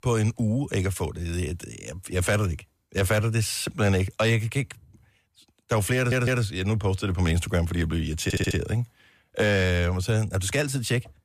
på en uge, ikke at få det. Jeg, jeg, jeg fatter det ikke. Jeg fatter det simpelthen ikke. Og jeg kan ikke... Der er flere, der... Jeg nu postet det på min Instagram, fordi jeg blev irriteret, ikke? og uh, at du skal altid tjekke.